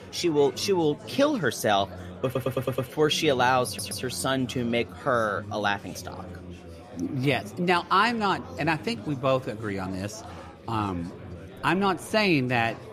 She will she will kill herself before she allows her son to make her a laughing stock. Yes. Now I'm not, and I think we both agree on this. Um, I'm not saying that